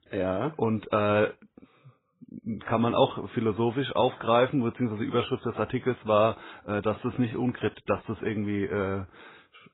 Ja. Und. Äh, kann man auch philosophisch aufgreifen, beziehungsweise die Überschrift des Artikels war, dass das nicht unkrit dass das irgendwie... Äh